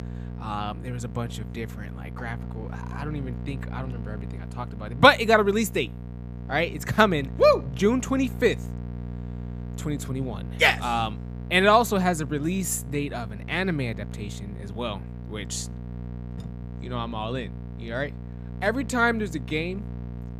um there was a bunch of different like graphical I don't even think I don't remember everything I talked about it, but it got a release date. All right? It's coming Woo! June 25th, 2021. Yes! Um and it also has a release date of an anime adaptation as well, which, you know, I'm all in. You all right? Every time there's a game